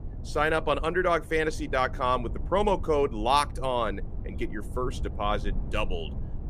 Sign up on UnderdogFantasy.com with the promo code Locked On and get your first deposit doubled,